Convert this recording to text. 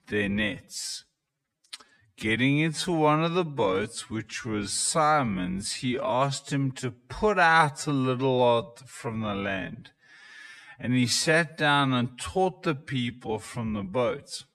their nets. Getting into one of the boats, which was Simon's, he asked him to put out a little lot from the land. And he sat down and taught the people from the boats.